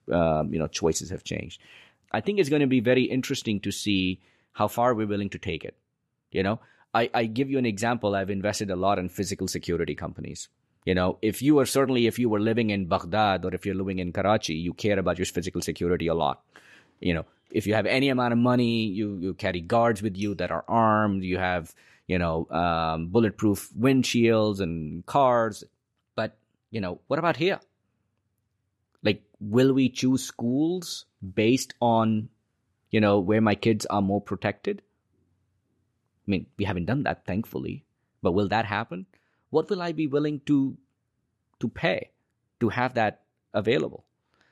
you know choices have changed. I think it's going to be very interesting to see how far we're willing to take it you know I, I give you an example I've invested a lot in physical security companies you know, if you are certainly, if you were living in baghdad or if you're living in karachi, you care about your physical security a lot. you know, if you have any amount of money, you, you carry guards with you that are armed, you have, you know, um, bulletproof windshields and cars. but, you know, what about here? like, will we choose schools based on, you know, where my kids are more protected? i mean, we haven't done that, thankfully, but will that happen? What will I be willing to, to pay to have that available?